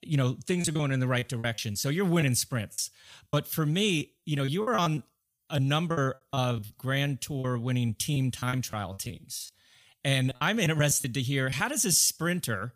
you know things are going in the right direction so you're winning sprints but for me you know you were on a number of grand tour winning team time trial teams and i'm interested to hear how does a sprinter